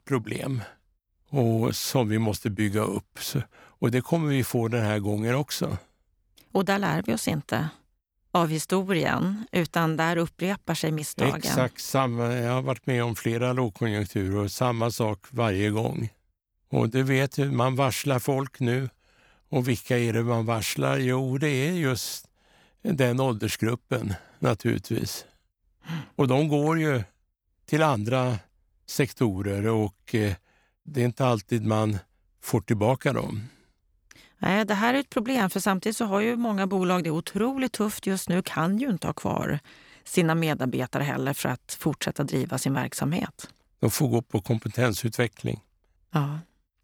problem och som vi måste bygga upp. Och det kommer vi få den här gången också. Och Där lär vi oss inte av historien, utan där upprepar sig misstagen. Exakt samma. Jag har varit med om flera lågkonjunkturer och samma sak varje gång. Och du vet hur Man varslar folk nu. Och vilka är det man varslar? Jo, det är just den åldersgruppen, naturligtvis. Och De går ju till andra sektorer och det är inte alltid man får tillbaka dem. Nej, det här är ett problem, för samtidigt så har ju många bolag det är otroligt tufft just nu. kan ju inte ha kvar sina medarbetare heller för att fortsätta driva sin verksamhet. De får gå på kompetensutveckling. Ja.